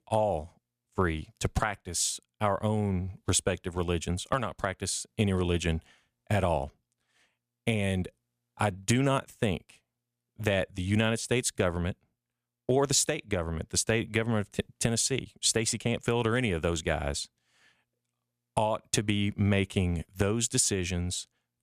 all free to practice our own respective religions or not practice any religion at all. And I do not think that the United States government or the state government, the state government of t- Tennessee, Stacy Campfield or any of those guys ought to be making those decisions